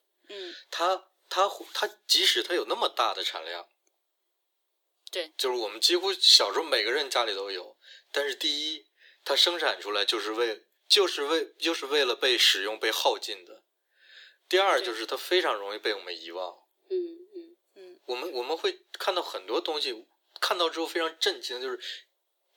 ，它它它，它即使它有那么大的产量，对，就是我们几乎小时候每个人家里都有。但是第一，它生产出来就是为了，就是为就是为了被使用、被耗尽的。第二就是它非常容易被我们遗忘。嗯嗯嗯，我们我们会看到很多东西，看到之后非常震惊，就是